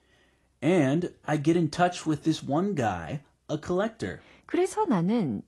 And I get in touch with this one guy, a collector. 그래서 나는